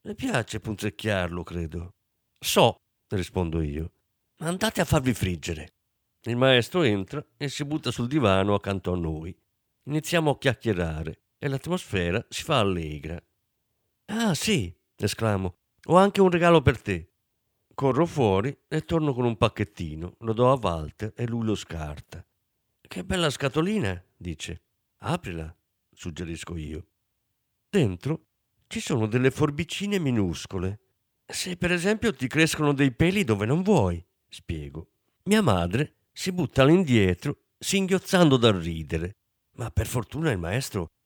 Le piace punzecchiarlo, credo. So, rispondo io. Ma andate a farvi friggere. Il maestro entra e si butta sul divano accanto a noi. Iniziamo a chiacchierare e l'atmosfera si fa allegra. Ah, sì, esclamo. Ho anche un regalo per te. Corro fuori e torno con un pacchettino. Lo do a Walter e lui lo scarta. Che bella scatolina, dice. Aprila, suggerisco io. Dentro ci sono delle forbicine minuscole. Se per esempio ti crescono dei peli dove non vuoi, spiego. Mia madre. Si butta indietro, singhiozzando si dal ridere, ma per fortuna il maestro